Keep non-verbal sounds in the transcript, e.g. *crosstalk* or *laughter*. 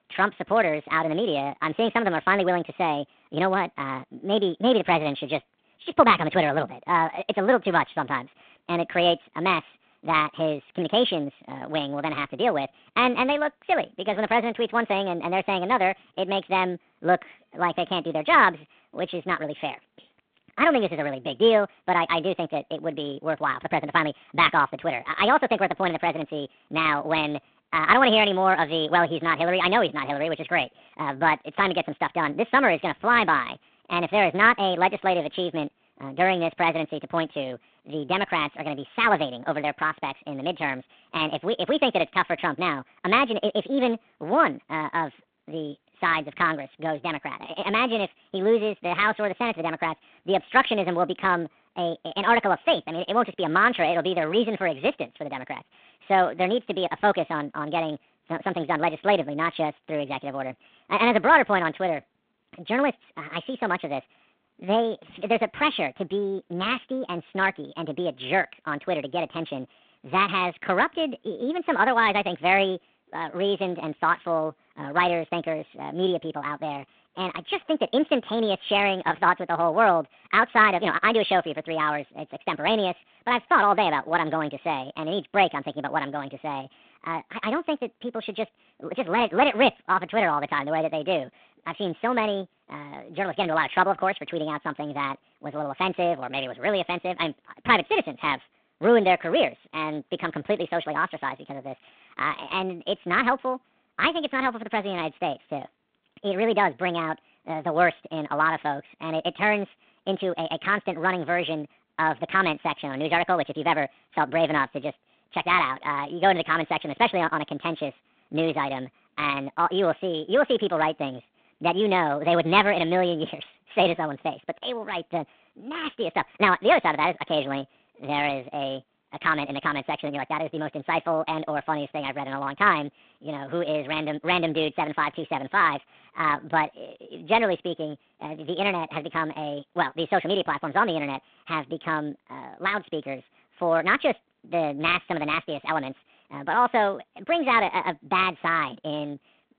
Trump supporters out in the media. I'm seeing some of them are finally willing to say, you know what? Uh, maybe maybe the president should just should just pull back on the Twitter a little bit. Uh, it's a little too much sometimes. And it creates a mess that his communications uh, wing will then have to deal with. And and they look silly because when the president tweets one thing and, and they're saying another, it makes them look like they can't do their jobs, which is not really fair. I don't think this is a really big deal, but I, I do think that it would be worthwhile for the president to finally back off the Twitter. I also think we're at the point in the presidency now when. Uh, I don't want to hear any more of the. Well, he's not Hillary. I know he's not Hillary, which is great. Uh, but it's time to get some stuff done. This summer is going to fly by, and if there is not a legislative achievement uh, during this presidency to point to, the Democrats are going to be salivating over their prospects in the midterms. And if we if we think that it's tough for Trump now, imagine if, if even one uh, of the sides of Congress goes Democrat. I, I imagine if he loses the House or the Senate to the Democrats. The obstructionism will become a, a, an article of faith. I mean, it won't just be a mantra. It'll be their reason for existence for the Democrats. So there needs to be a focus on, on getting th- some things done legislatively, not just through executive order. And, and as a broader point on Twitter, journalists, uh, I see so much of this, they f- there's a pressure to be nasty and snarky and to be a jerk on twitter to get attention that has corrupted e- even some otherwise i think very uh, reasoned and thoughtful uh, writers thinkers uh, media people out there and i just think that instantaneous sharing of thoughts with the whole world outside of you know i, I do a show for you for 3 hours it's extemporaneous but I've thought all day about what I'm going to say, and in each break, I'm thinking about what I'm going to say. Uh, I, I don't think that people should just just let it let it rip off of Twitter all the time the way that they do. I've seen so many uh, journalists get into a lot of trouble, of course, for tweeting out something that was a little offensive or maybe was really offensive. I mean, private citizens have ruined their careers and become completely socially ostracized because of this. Uh, and it's not helpful. I think it's not helpful for the president of the United States too. It really does bring out uh, the worst in a lot of folks, and it, it turns into a, a constant running version of the comment section on a news article. Which, if you've ever felt brave enough to just check that out, uh, you go into the comment section, especially on, on a contentious news item, and all, you will see you will see people write things. That you know they would never in a million years *laughs* say to someone's face, but they will write the nastiest stuff. Now the other side of that is occasionally there is a, a comment in the comment section, that you're like, that is the most insightful and or funniest thing I've read in a long time. You know who is random random dude seven five two seven five. But generally speaking, uh, the, the internet has become a well, these social media platforms on the internet. Have become uh, loudspeakers for not just the nast some of the nastiest elements, uh, but also it brings out a-, a bad side in